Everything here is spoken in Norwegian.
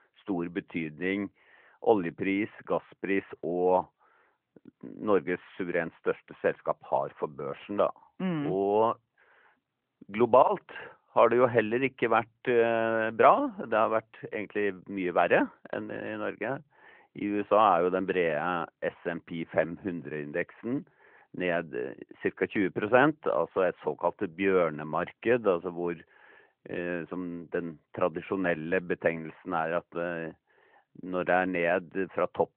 stor betydning oljepris, gasspris og Norges suverent største selskap har for børsen. Da. Mm. Og globalt har Det jo heller ikke vært eh, bra. Det har vært egentlig mye verre enn i, i Norge. I USA er jo den brede SMP 500-indeksen ned eh, ca. 20 altså Et såkalt bjørnemarked. Altså hvor, eh, som den tradisjonelle betegnelsen er at eh, når det er ned fra